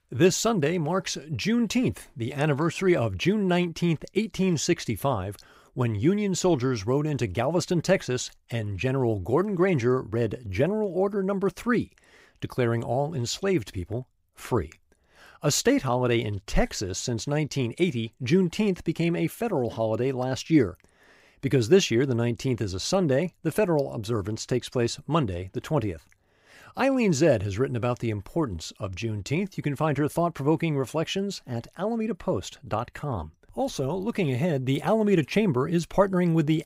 This Sunday marks Juneteenth, the anniversary of June 19, 1865, when Union soldiers rode into Galveston, Texas, and General Gordon Granger read General Order number no. three, declaring all enslaved people free. A state holiday in Texas since 1980, Juneteenth became a federal holiday last year. Because this year the 19th is a Sunday, the federal observance takes place Monday the 20th. Eileen Zed has written about the importance of Juneteenth. You can find her thought-provoking reflections at AlamedaPost.com. Also, looking ahead, the Alameda Chamber is partnering with the